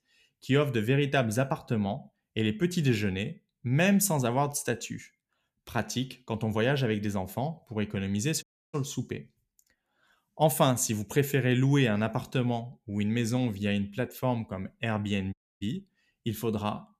qui offrent de véritables appartements et les petits-déjeuners même sans avoir de statut. Pratique quand on voyage avec des enfants pour économiser sur le souper. Enfin, si vous préférez louer un appartement ou une maison via une plateforme comme Airbnb, il faudra